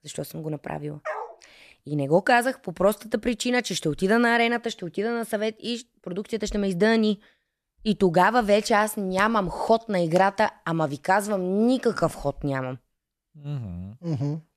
Защо съм го направила. И не го казах по простата причина, че ще отида на арената, ще отида на съвет и продукцията ще ме издъни. И тогава вече аз нямам ход на играта, ама ви казвам, никакъв ход нямам. Uh-huh. Uh-huh.